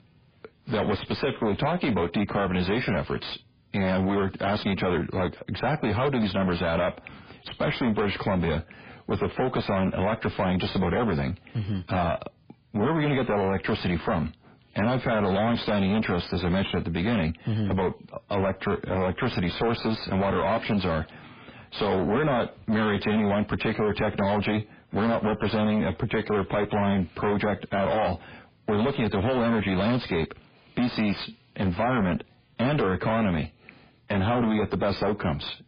That was specifically talking about decarbonization efforts, and we were asking each other, like, exactly how do these numbers add up, especially in British Columbia, with a focus on electrifying just about everything. Mm-hmm. Uh, where are we going to get that electricity from? And I've had a long standing interest, as I mentioned at the beginning, mm-hmm. about electri- electricity sources and what our options are. So we're not married to any one particular technology. We're not representing a particular pipeline project at all. We're looking at the whole energy landscape, BC's environment, and our economy, and how do we get the best outcomes.